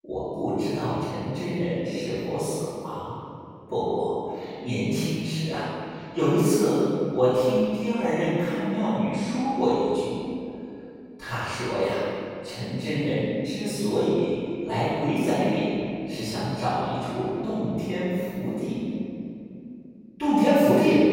我不知道陈真人是否死亡，不过年轻时啊，有一次我听第二任看庙女说过一句，她说呀，陈真人之所以来鬼仔岭，是想找一处洞天福地。洞天福地